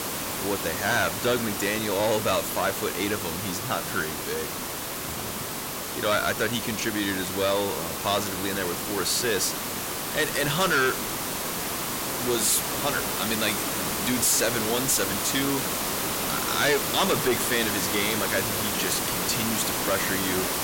for what they have." Doug McDaniel, all about five foot eight of him. He's not very big, um, you know. I, I thought he contributed as well, uh, positively in there with four assists. And, and Hunter was Hunter. I mean, like, dude, seven one, seven two. I I'm a big fan of his game. Like, I think he just continues to pressure you.